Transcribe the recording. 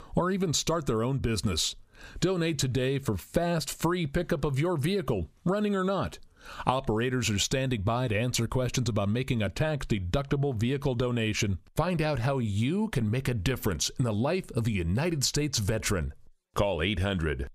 or even start their own business. Donate today for fast, free pickup of your vehicle, running or not. Operators are standing by to answer questions about making a tax deductible vehicle donation. Find out how you can make a difference in the life of the United States veteran. Call 800